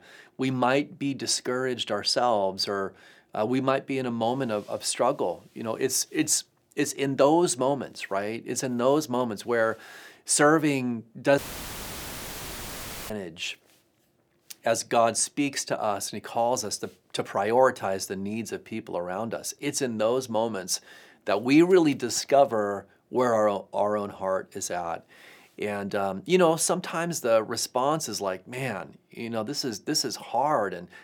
we might be discouraged ourselves or uh, we might be in a moment of, of struggle you know it's it's it's in those moments right it's in those moments where serving doesn't advantage as God speaks to us and he calls us to to prioritize the needs of people around us it's in those moments that we really discover where our own heart is at and um, you know sometimes the response is like man you know this is, this is hard and